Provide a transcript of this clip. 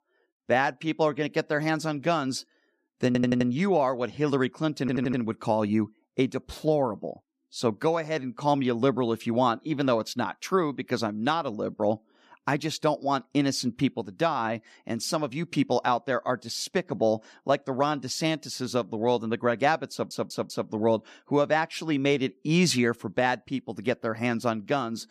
bad people are going to get their hands on guns, then you are what Hillary Clinton would call you a deplorable. So go ahead and call me a liberal if you want, even though it's not true because I'm not a liberal. I just don't want innocent people to die, and some of you people out there are despicable, like the Ron DeSantis of the world and the Greg Abbotts of the world, who have actually made it easier for bad people to get their hands on guns